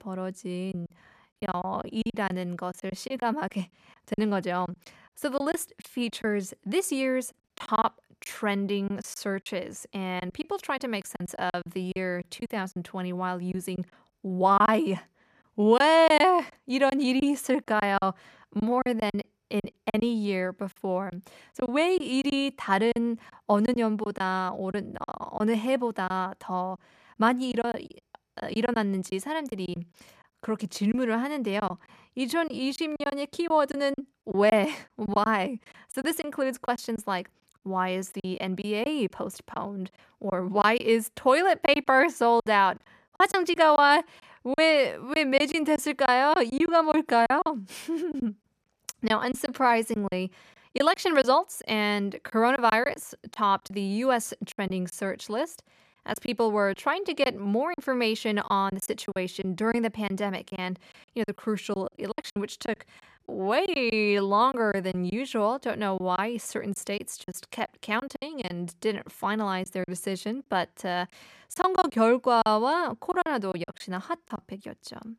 벌어진... 일이라는 것을 실감하게 되는 거죠. So the list features this year's top trending searches and people try to make sense of the year 2020 while using why. 왜 이런 일이 있을까요? More than in any year before. So 왜 일이 다른 어느 년보다 어느, 어느 해보다 더 많이 일어, 일어났는지 사람들이 그렇게 질문을 하는데요. 2020년의 키워드는 왜? Why? So this includes questions like, why is the NBA postponed? Or why is toilet paper sold out? 화장지가 와? 왜, 왜 매진됐을까요? 뭘까요? now, unsurprisingly, election results and coronavirus topped the U.S. trending search list. As people were trying to get more information on the situation during the pandemic and you know the crucial election, which took way longer than usual, don't know why certain states just kept counting and didn't finalize their decision. But uh, So